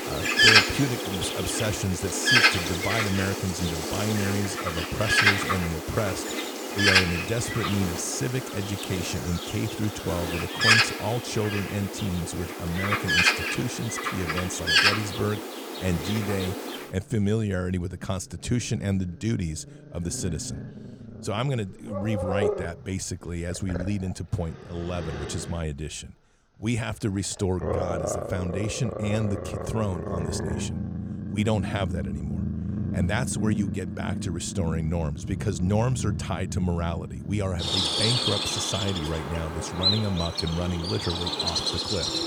therapeutic obs- obsessions that seek to divide Americans into binaries of oppressors and the oppressed, we are in a desperate need of civic education in K through twelve that acquaints all children and teens with American institutions, key events like Gettysburg and D Day, and familiarity with the Constitution and the duties of the citizen. So, I'm going to rewrite that basically as we lead into point 11, which is my addition. We have to restore God as the foundation and the throne on this nation. We don't have that anymore. And that's where you get back to restoring norms because norms are tied to morality. We are a bankrupt society right now that's running amok and running literally off the cliff.